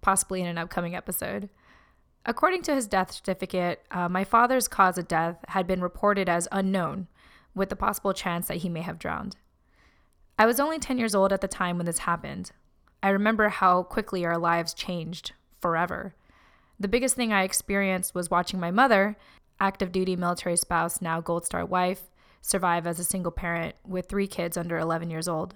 possibly in an upcoming episode. According to his death certificate, uh, my father's cause of death had been reported as unknown, with the possible chance that he may have drowned. I was only 10 years old at the time when this happened. I remember how quickly our lives changed forever. The biggest thing I experienced was watching my mother, active duty military spouse, now Gold Star wife, survive as a single parent with three kids under 11 years old.